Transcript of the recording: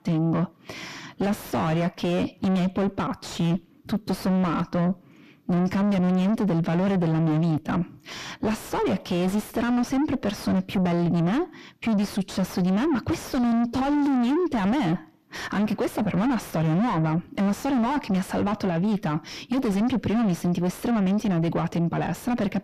la storia che i miei polpacci tutto sommato non cambiano niente del valore della mia vita, la storia che esisteranno sempre persone più belle di me, più di successo di me, ma questo non toglie niente a me anche questa per me è una storia nuova è una storia nuova che mi ha salvato la vita io ad esempio prima mi sentivo estremamente inadeguata in palestra perché